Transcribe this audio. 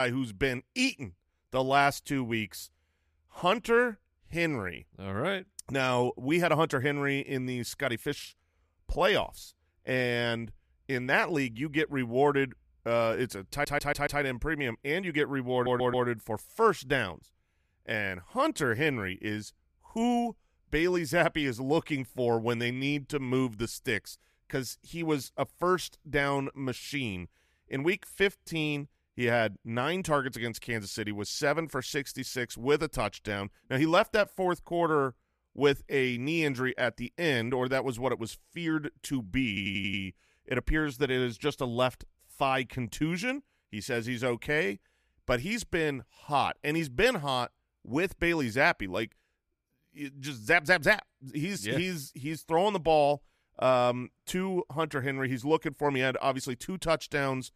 who's been eaten the last two weeks, Hunter Henry. All right. Now we had a Hunter Henry in the Scotty Fish playoffs. And in that league, you get rewarded. Uh, it's a tight end premium, and you get rewarded for first downs. And Hunter Henry is who Bailey Zappi is looking for when they need to move the sticks because he was a first down machine. In week 15, he had nine targets against Kansas City, was seven for 66 with a touchdown. Now, he left that fourth quarter with a knee injury at the end, or that was what it was feared to be. It appears that it is just a left thigh contusion. He says he's okay, but he's been hot, and he's been hot with Bailey Zappi. Like, just zap, zap, zap. He's yeah. he's he's throwing the ball um, to Hunter Henry. He's looking for him. He had obviously two touchdowns